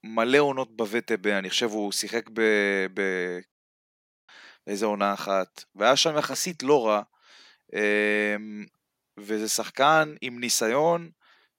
מלא עונות בבית ת'בי, אני חושב הוא שיחק בקובאן, ב- ב- איזו עונה אחת, והיה שם יחסית לא רע. עם... וזה שחקן עם ניסיון